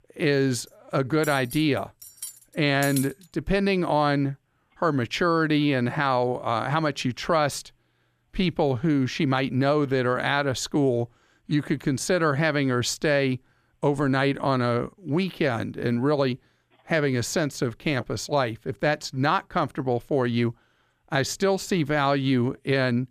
is a good idea. And depending on her maturity and how uh, how much you trust people who she might know that are at a school, you could consider having her stay overnight on a weekend and really having a sense of campus life. If that's not comfortable for you, I still see value in